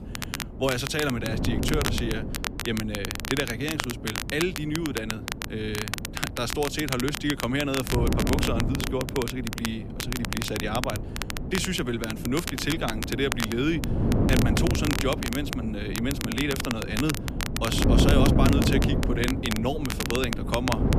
hvor jeg så taler med deres direktør, der siger, jamen, øh, det der regeringsudspil, alle de nyuddannede, der stort set har lyst til at komme herned og få et par bukser og en hvid skjort på, og så, kan de blive, og så kan de blive sat i arbejde. Det synes jeg vil være en fornuftig tilgang til det at blive ledig, at man tog sådan en job, imens man, man ledte efter noget andet. Og, og, så er jeg også bare nødt til at kigge på den enorme forbedring, der kommer